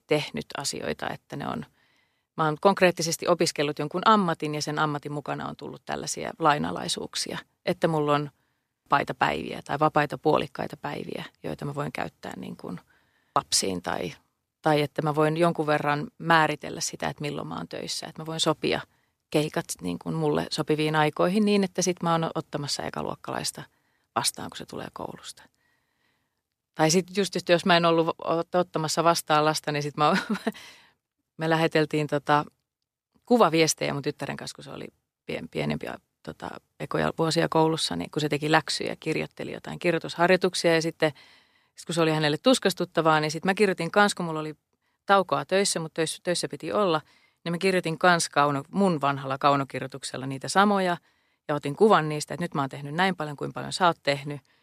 tehnyt asioita, että ne on... Mä oon konkreettisesti opiskellut jonkun ammatin ja sen ammatin mukana on tullut tällaisia lainalaisuuksia, että mulla on vapaita päiviä tai vapaita puolikkaita päiviä, joita mä voin käyttää niin kuin lapsiin tai, tai, että mä voin jonkun verran määritellä sitä, että milloin mä oon töissä. Että mä voin sopia keikat niin kuin mulle sopiviin aikoihin niin, että sitten mä oon ottamassa ekaluokkalaista vastaan, kun se tulee koulusta. Tai sitten just että jos mä en ollut ottamassa vastaan lasta, niin sitten me läheteltiin tota kuvaviestejä mun tyttären kanssa, kun se oli pienempi, pienempi ekoja vuosia koulussa, niin kun se teki läksyjä ja kirjoitteli jotain kirjoitusharjoituksia. Ja sitten kun se oli hänelle tuskastuttavaa, niin sitten mä kirjoitin kanssa, kun mulla oli taukoa töissä, mutta töissä piti olla, niin mä kirjoitin kanssa mun vanhalla kaunokirjoituksella niitä samoja ja otin kuvan niistä, että nyt mä oon tehnyt näin paljon kuin paljon sä oot tehnyt.